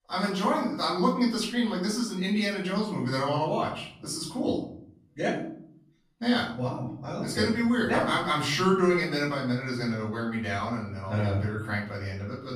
I'm enjoying. It. I'm looking at the screen, I'm like this is an Indiana Jones movie that I want to watch. This is cool. Yeah, yeah. Wow, I like. It's gonna that. be weird. Yeah. I'm I'm sure doing it minute by minute is gonna wear me down, and, and I'll have uh-huh. a bitter crank by the end of it. But